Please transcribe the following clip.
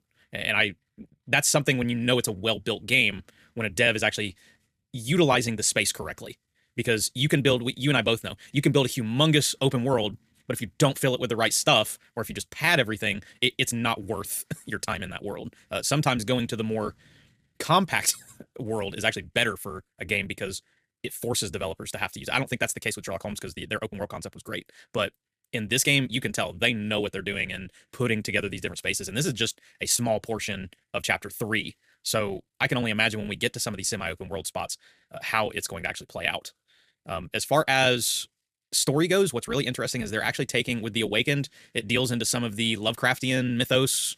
and i that's something when you know it's a well built game when a dev is actually utilizing the space correctly because you can build you and i both know you can build a humongous open world but if you don't fill it with the right stuff, or if you just pad everything, it, it's not worth your time in that world. Uh, sometimes going to the more compact world is actually better for a game because it forces developers to have to use it. I don't think that's the case with Sherlock Holmes because the, their open world concept was great. But in this game, you can tell they know what they're doing and putting together these different spaces. And this is just a small portion of chapter three. So I can only imagine when we get to some of these semi open world spots, uh, how it's going to actually play out. Um, as far as story goes, what's really interesting is they're actually taking with The Awakened, it deals into some of the Lovecraftian mythos,